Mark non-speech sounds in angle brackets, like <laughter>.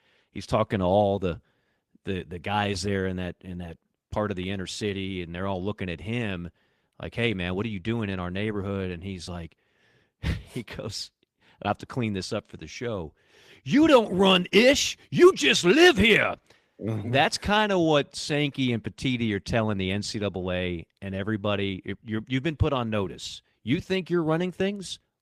he's talking to all the. The, the guys there in that in that part of the inner city, and they're all looking at him, like, "Hey, man, what are you doing in our neighborhood?" And he's like, <laughs> "He goes, I have to clean this up for the show. You don't run, Ish. You just live here." Mm-hmm. That's kind of what Sankey and patiti are telling the NCAA and everybody. You're, you've been put on notice. You think you're running things?